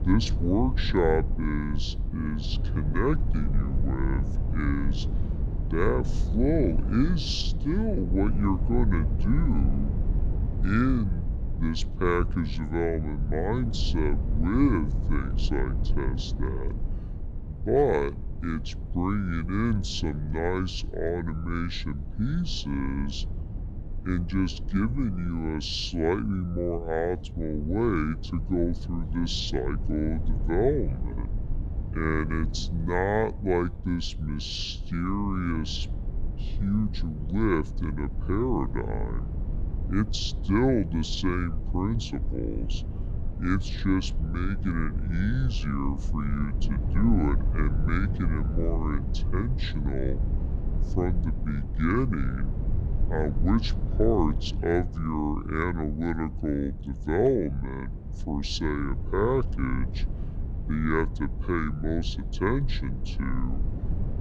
this workshop is is connecting you with is that flow is still what you're going to do in this package development mindset with things like test that, but it's bringing in some nice automation pieces and just giving you a slightly more optimal way to go through this cycle of development. And it's not like this mysterious huge lift in a paradigm, it's still the same principles. It's just making it easier for you to do it and making it more intentional from the beginning on which parts of your analytical development for say a package that you have to pay most attention to